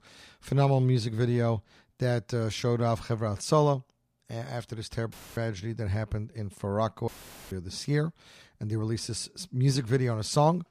phenomenal music video that uh, showed off Hevrat Solo after this terrible tragedy that happened in Farakoy earlier this year, and they released this music video on a song.